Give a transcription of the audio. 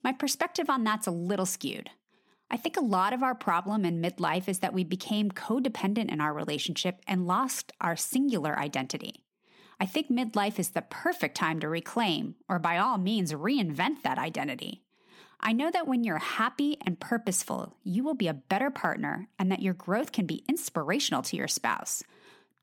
My perspective on that's a little skewed. I think a lot of our problem in midlife is that we became codependent in our relationship and lost our singular identity. I think midlife is the perfect time to reclaim, or by all means, reinvent that identity. I know that when you're happy and purposeful, you will be a better partner and that your growth can be inspirational to your spouse.